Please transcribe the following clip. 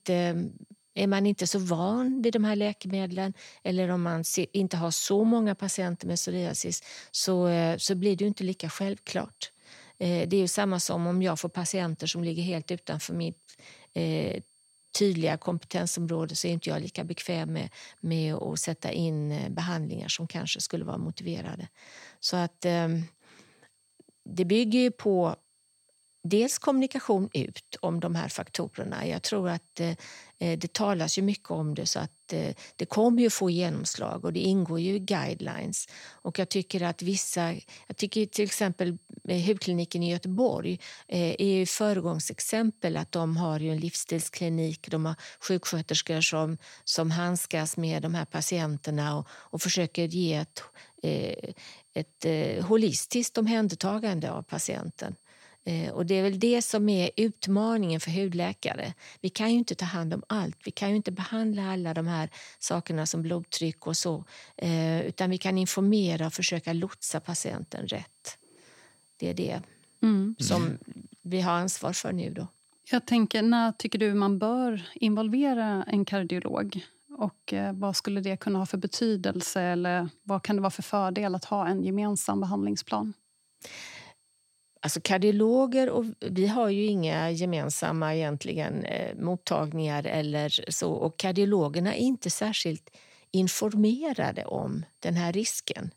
Är man inte så van vid de här läkemedlen eller om man inte har så många patienter med psoriasis, så, så blir det inte lika självklart. Det är ju samma som om jag får patienter som ligger helt utanför mitt tydliga kompetensområde. så är inte jag lika bekväm med, med att sätta in behandlingar som kanske skulle vara motiverade. Så att, det bygger ju på dels kommunikation ut om de här faktorerna. Jag tror att eh, Det talas ju mycket om det, så att, eh, det kommer ju få genomslag. och Det ingår ju guidelines. Och jag tycker att vissa... Eh, Hudkliniken i Göteborg eh, är ju föregångsexempel. De har ju en livsstilsklinik, De har sjuksköterskor som, som handskas med de här patienterna och, och försöker ge ett, eh, ett eh, holistiskt omhändertagande av patienten. Och Det är väl det som är utmaningen för hudläkare. Vi kan ju inte ta hand om allt. Vi kan ju inte behandla alla de här sakerna som blodtryck och så. Utan Vi kan informera och försöka lotsa patienten rätt. Det är det mm. som vi har ansvar för nu. Då. Jag tänker, När tycker du man bör involvera en kardiolog? Och vad skulle det kunna ha för betydelse? Eller vad kan det vara för fördel att ha en gemensam behandlingsplan? Alltså Kardiologer och... Vi har ju inga gemensamma egentligen eh, mottagningar eller så. och Kardiologerna är inte särskilt informerade om den här risken